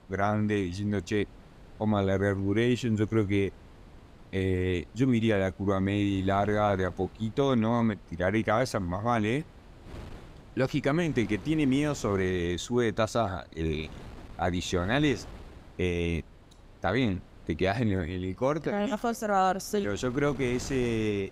grandes diciendo che, como a la Yo creo que eh, yo me la curva media y larga de a poquito, no me tiraré cabeza, más vale. ¿eh? Lógicamente, el que tiene miedo sobre su de tasas adicionales, eh, está bien te quedas en el corte. No, no fue sí. Pero yo creo que ese,